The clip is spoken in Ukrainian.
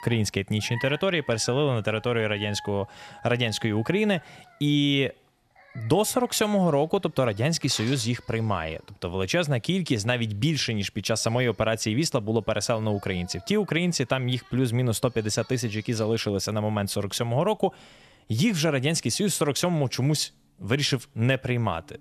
етнічні території. переселили на територію радянського радянської України. І до 47-го року, тобто, радянський союз їх приймає, тобто величезна кількість навіть більше ніж під час самої операції вісла було переселено українців. Ті українці там їх плюс-мінус 150 тисяч, які залишилися на момент 47-го року. Їх вже радянський союз 47-му чомусь вирішив не приймати,